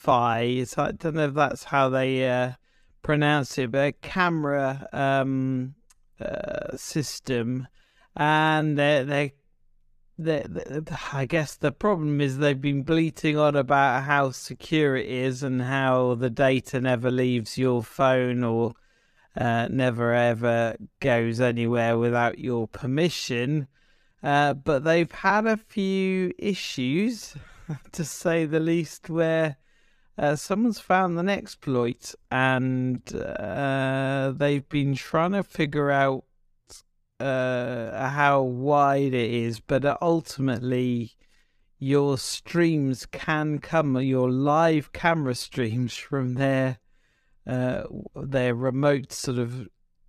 It's like, I don't know if that's how they uh, pronounce it, but a camera um, uh, system. And they, they, they, they, I guess the problem is they've been bleating on about how secure it is and how the data never leaves your phone or uh, never ever goes anywhere without your permission. Uh, but they've had a few issues, to say the least, where uh, someone's found an exploit and uh, they've been trying to figure out. Uh, how wide it is, but ultimately, your streams can come, your live camera streams from their uh, their remote sort of